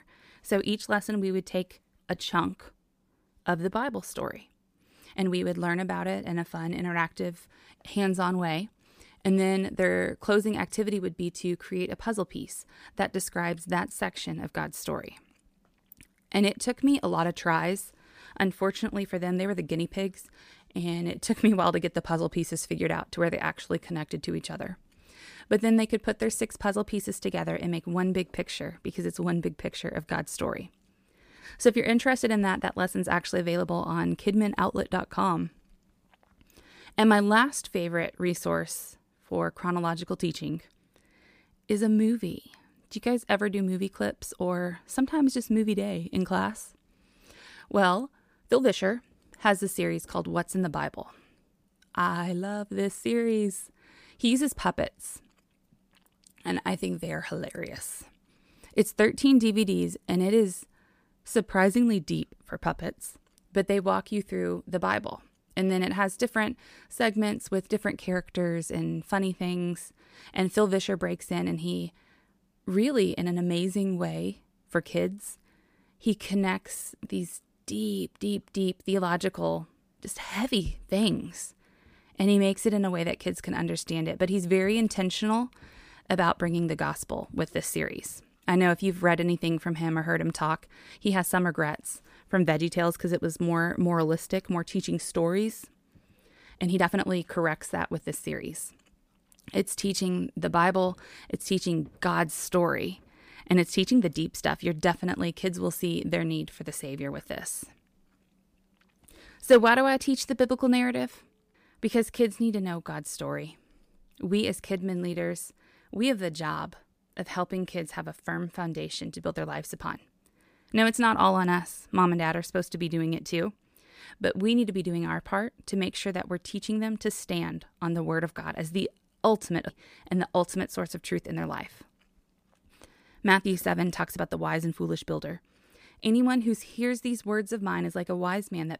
So each lesson, we would take a chunk of the Bible story and we would learn about it in a fun, interactive, hands on way. And then their closing activity would be to create a puzzle piece that describes that section of God's story. And it took me a lot of tries. Unfortunately for them, they were the guinea pigs, and it took me a while to get the puzzle pieces figured out to where they actually connected to each other. But then they could put their six puzzle pieces together and make one big picture because it's one big picture of God's story. So if you're interested in that, that lesson's actually available on kidmanoutlet.com. And my last favorite resource. Or chronological teaching is a movie. Do you guys ever do movie clips or sometimes just movie day in class? Well, Phil Vischer has a series called What's in the Bible. I love this series. He uses puppets and I think they are hilarious. It's 13 DVDs and it is surprisingly deep for puppets, but they walk you through the Bible. And then it has different segments with different characters and funny things. And Phil Vischer breaks in and he really, in an amazing way for kids, he connects these deep, deep, deep theological, just heavy things. And he makes it in a way that kids can understand it. But he's very intentional about bringing the gospel with this series. I know if you've read anything from him or heard him talk, he has some regrets. From Veggie Tales because it was more moralistic, more teaching stories, and he definitely corrects that with this series. It's teaching the Bible, it's teaching God's story, and it's teaching the deep stuff. You're definitely kids will see their need for the Savior with this. So why do I teach the biblical narrative? Because kids need to know God's story. We as Kidman leaders, we have the job of helping kids have a firm foundation to build their lives upon. No, it's not all on us. Mom and dad are supposed to be doing it too. But we need to be doing our part to make sure that we're teaching them to stand on the word of God as the ultimate and the ultimate source of truth in their life. Matthew 7 talks about the wise and foolish builder. Anyone who hears these words of mine is like a wise man that